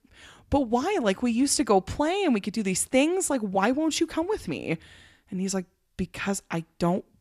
but why? Like we used to go play and we could do these things. Like why won't you come with me? And he's like, because I don't